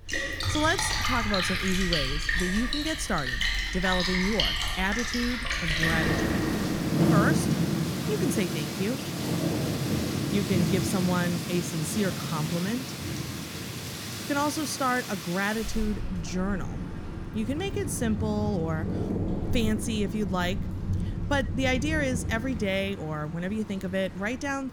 So, let's talk about some easy ways that you can get started developing your attitude of gratitude. First, you can say thank you you can give someone a sincere compliment you can also start a gratitude journal you can make it simple or fancy if you'd like but the idea is every day or whenever you think of it write down